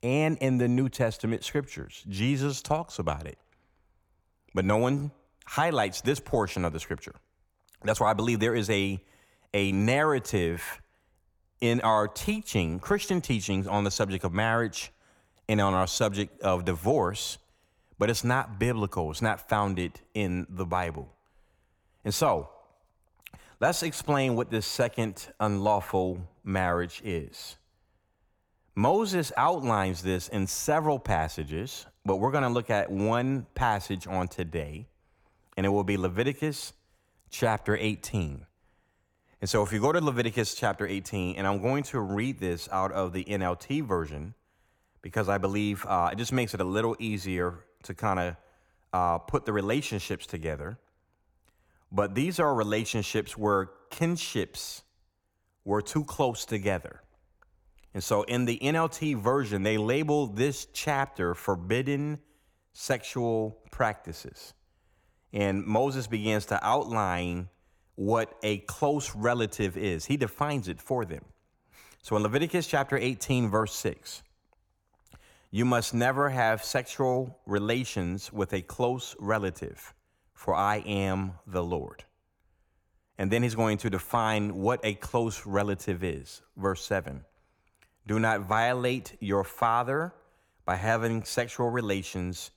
and in the New Testament scriptures. Jesus talks about it, but no one highlights this portion of the scripture. That's why I believe there is a, a narrative in our teaching, Christian teachings, on the subject of marriage and on our subject of divorce but it's not biblical it's not founded in the bible and so let's explain what this second unlawful marriage is moses outlines this in several passages but we're going to look at one passage on today and it will be leviticus chapter 18 and so if you go to leviticus chapter 18 and i'm going to read this out of the nlt version because I believe uh, it just makes it a little easier to kind of uh, put the relationships together. But these are relationships where kinships were too close together. And so in the NLT version, they label this chapter forbidden sexual practices. And Moses begins to outline what a close relative is, he defines it for them. So in Leviticus chapter 18, verse 6. You must never have sexual relations with a close relative, for I am the Lord. And then he's going to define what a close relative is. Verse seven: Do not violate your father by having sexual relations